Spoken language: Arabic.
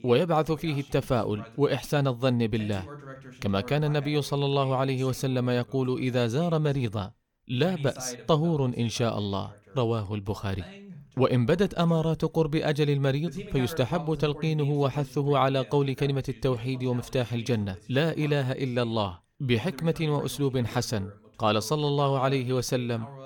ويبعث فيه التفاؤل واحسان الظن بالله، كما كان النبي صلى الله عليه وسلم يقول اذا زار مريضا لا باس طهور ان شاء الله رواه البخاري. وإن بدت أمارات قرب أجل المريض فيستحب تلقينه وحثه على قول كلمة التوحيد ومفتاح الجنة لا إله إلا الله بحكمة وأسلوب حسن قال صلى الله عليه وسلم: